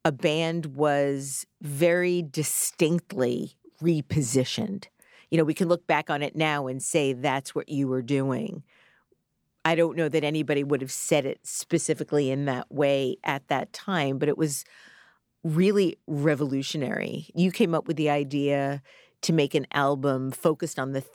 a band was very distinctly repositioned. You know, we can look back on it now and say that's what you were doing. I don't know that anybody would have said it specifically in that way at that time, but it was really revolutionary. You came up with the idea to make an album focused on the